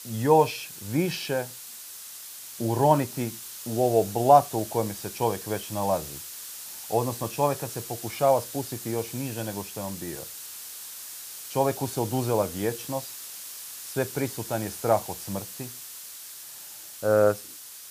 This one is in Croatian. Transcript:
još više uroniti u ovo blato u kojem se čovjek već nalazi. Odnosno čovjeka se pokušava spustiti još niže nego što je on bio. Čovjeku se oduzela vječnost, sve prisutan je strah od smrti.